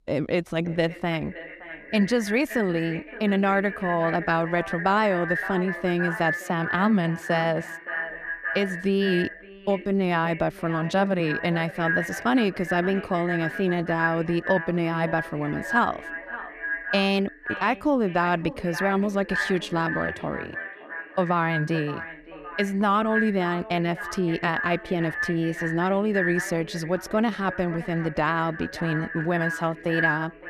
it's like the thing. And just recently, in an article about retrobio, the funny thing is that Sam Alman says it's the open ai but for longevity and i thought this is funny because i've been calling athena dao the open ai but for women's health and i call it that because we're almost like a huge laboratory of r&d it's not only the NFT, uh, IP ipnfts it's not only the research is what's going to happen within the dao between women's health data